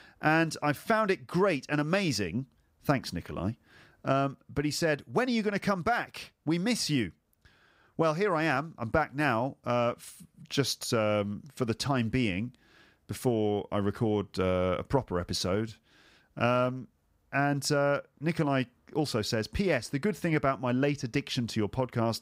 and i found it great and amazing thanks nikolai um, but he said when are you going to come back we miss you well here i am i'm back now uh, f- just um, for the time being before i record uh, a proper episode um, and uh, nikolai also says, P.S. The good thing about my late addiction to your